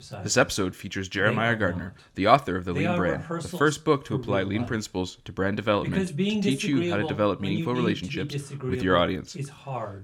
This episode features Jeremiah Gardner, the author of The Lean Brand, the first book to apply lean principles to brand development to teach you how to develop meaningful relationships with your audience.